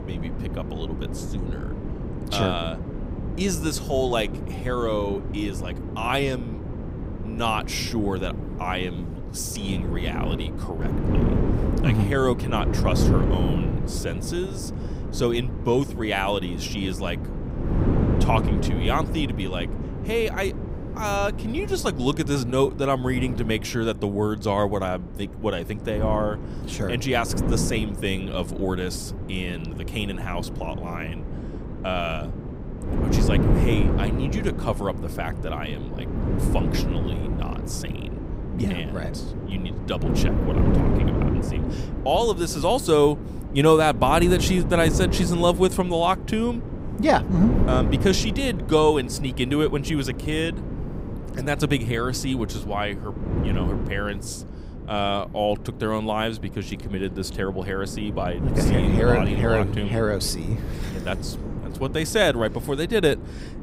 maybe pick up a little bit sooner. Sure. Uh, is this whole like, Harrow is like, I am not sure that I am seeing reality correctly. Like, mm-hmm. Harrow cannot trust her own senses. So, in both realities, she is like talking to Ianthi to be like, hey, I. Uh, can you just like look at this note that I am reading to make sure that the words are what I think what I think they are? Sure. And she asks the same thing of Ortis in the Canaan House plot line, uh, which is like, "Hey, I need you to cover up the fact that I am like functionally not sane. Yeah, and right. You need to double check what I am talking about and seeing. All of this is also, you know, that body that she that I said she's in love with from the locked tomb. Yeah. Mm-hmm. Um, because she did go and sneak into it when she was a kid and that's a big heresy which is why her you know her parents uh, all took their own lives because she committed this terrible heresy by like a seeing her her, the body her-, in the her- heresy. Tomb. heresy yeah that's that's what they said right before they did it